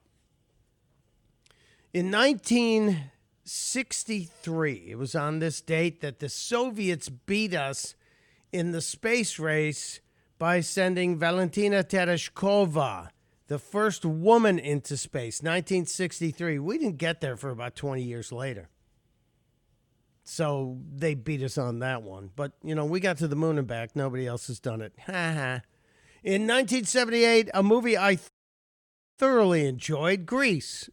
1963, it was on this date that the Soviets beat us in the space race by sending Valentina Tereshkova. The first woman into space, nineteen sixty-three. We didn't get there for about twenty years later, so they beat us on that one. But you know, we got to the moon and back. Nobody else has done it. in nineteen seventy-eight, a movie I thoroughly enjoyed, Greece,